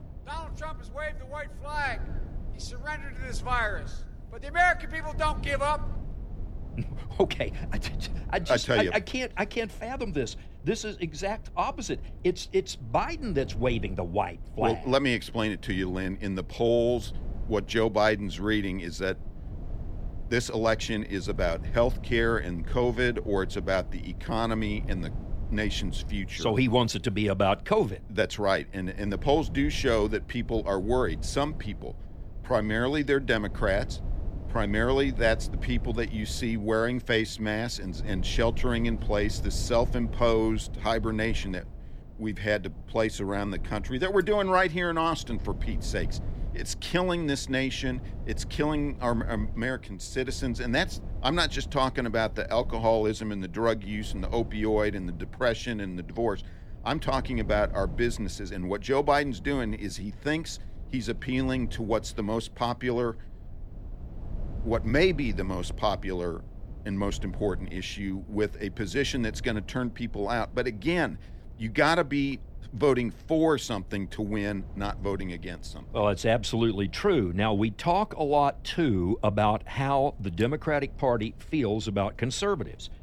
Donald Trump has waved the white flag. He surrendered to this virus. But the American people don't give up okay I, just, I, just, tell I, I can't i can't fathom this this is exact opposite it's it's biden that's waving the white flag well, let me explain it to you lynn in the polls what joe biden's reading is that this election is about health care and covid or it's about the economy and the nation's future so he wants it to be about covid that's right and, and the polls do show that people are worried some people primarily they're democrats Primarily, that's the people that you see wearing face masks and, and sheltering in place, this self imposed hibernation that we've had to place around the country that we're doing right here in Austin, for Pete's sakes. It's killing this nation. It's killing our American citizens. And that's, I'm not just talking about the alcoholism and the drug use and the opioid and the depression and the divorce. I'm talking about our businesses. And what Joe Biden's doing is he thinks he's appealing to what's the most popular. What may be the most popular and most important issue with a position that's going to turn people out? But again, you got to be voting for something to win, not voting against something. Well, it's absolutely true. Now, we talk a lot too about how the Democratic Party feels about conservatives.